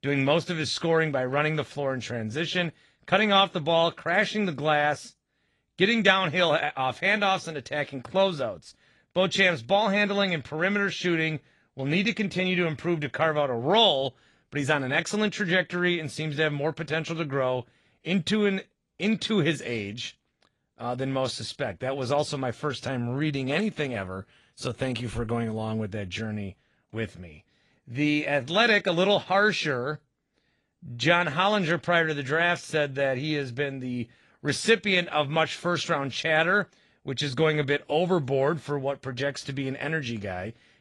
doing most of his scoring by running the floor in transition, cutting off the ball, crashing the glass, getting downhill off handoffs and attacking closeouts. Bochamp's ball handling and perimeter shooting will need to continue to improve to carve out a role, but he's on an excellent trajectory and seems to have more potential to grow into, an, into his age. Uh, than most suspect. That was also my first time reading anything ever. So thank you for going along with that journey with me. The athletic, a little harsher. John Hollinger, prior to the draft, said that he has been the recipient of much first round chatter, which is going a bit overboard for what projects to be an energy guy.